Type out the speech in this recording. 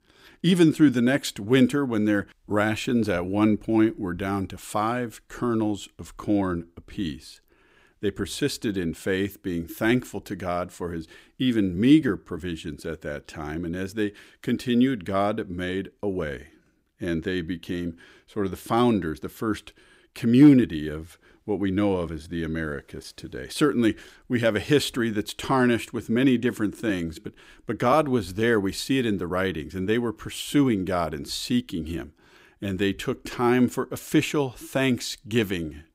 Even through the next winter, when their rations at one point were down to five kernels of corn apiece. They persisted in faith, being thankful to God for his even meager provisions at that time. And as they continued, God made a way. And they became sort of the founders, the first community of what we know of as the Americas today. Certainly, we have a history that's tarnished with many different things, but, but God was there. We see it in the writings. And they were pursuing God and seeking Him. And they took time for official thanksgiving